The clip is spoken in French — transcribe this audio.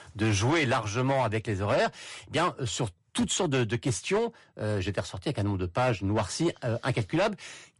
de jouer largement avec les horaires. Eh bien sur. Toutes sortes de, de questions. Euh, j'étais ressorti avec un nombre de pages noircies euh, incalculable,